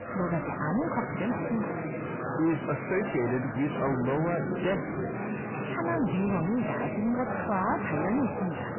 들어가지 않은 커피를 마시는 것 is associated with a lower death risk. 사망 위험이 낮은 것과 관련이 있습니다.